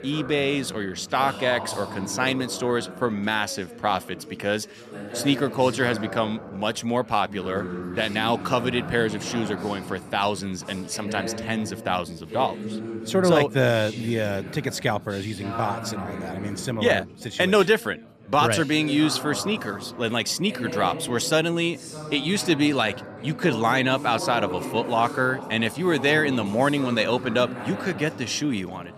Ebays or your Stockx or consignment stores for massive profits. Because sneaker culture has become much more popular. That now coveted pairs of shoes are going for thousands and sometimes tens of thousands of dollars. Sort of so, like the the uh, ticket scalpers using bots and all that. I mean, similar yeah, situation and no different. Bots right. are being used for sneakers and like, like sneaker drops, where suddenly it used to be like you could line up outside of a footlocker, and if you were there in the morning when they opened up, you could get the shoe you wanted